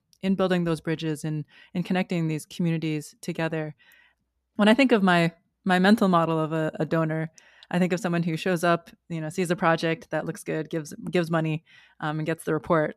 in building those bridges and in connecting these communities together when I think of my, my mental model of a, a donor, I think of someone who shows up, you know sees a project that looks good, gives gives money um, and gets the report,